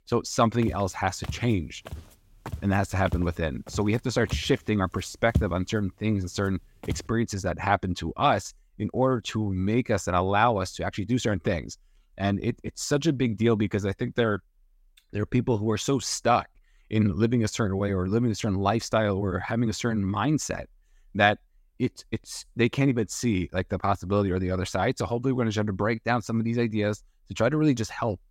so something else has to change and that has to happen within so we have to start shifting our perspective on certain things and certain experiences that happen to us in order to make us and allow us to actually do certain things and it, it's such a big deal because i think there, there are people who are so stuck in living a certain way or living a certain lifestyle or having a certain mindset that it, it's they can't even see like the possibility or the other side so hopefully we're going to try to break down some of these ideas to try to really just help